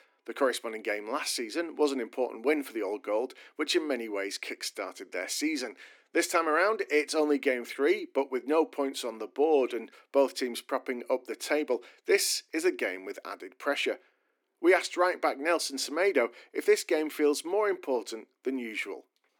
the corresponding game last season was an important win for the old gold which in many ways kick-started their season this time around, it's only game three, but with no points on the board and both teams propping up the table, this is a game with added pressure. We asked right back Nelson Semedo if this game feels more important than usual.